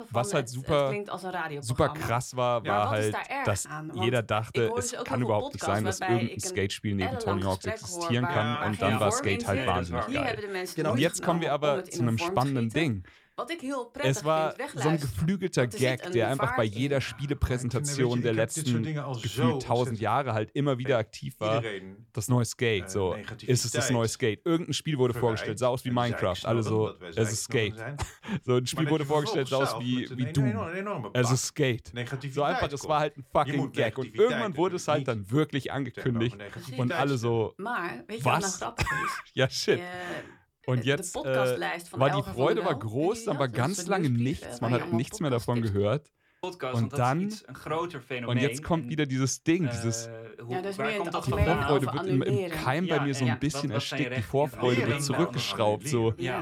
was halt super, super krass war, war halt, dass jeder dachte, es kann überhaupt nicht sein, dass irgendein Skate-Spiel neben Tony Hawks existieren kann. Und dann war Skate halt wahnsinnig geil. Genau. Und jetzt kommen wir aber zu einem spannenden Ding. Es war so ein geflügelter Gag, der einfach bei jeder Spielepräsentation der letzten gefühlt tausend Jahre halt immer wieder aktiv war, das neue Skate. So, ist es das neue Skate? Irgendein Spiel wurde vorgestellt, sah aus wie Minecraft. Alle so, es ist Skate. so, ein Spiel wurde vorgestellt, sah aus wie, wie Doom. Es ist Skate. So einfach, es war halt ein fucking Gag. Und irgendwann wurde es halt dann wirklich angekündigt und alle so, was? ja, shit. Und jetzt äh, war die Freude, war groß, dann war ganz lange nichts, man hat nichts mehr davon gehört. Und dann... Und jetzt kommt wieder dieses Ding, dieses, die Vorfreude wird im Keim bei mir so ein bisschen erstickt, die Vorfreude wird zurückgeschraubt, so,